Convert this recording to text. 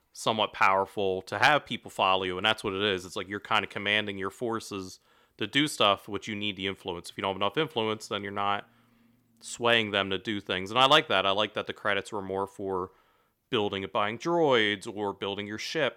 somewhat powerful to have people follow you and that's what it is it's like you're kind of commanding your forces to do stuff, which you need the influence. If you don't have enough influence, then you're not swaying them to do things. And I like that. I like that the credits were more for building and buying droids or building your ship,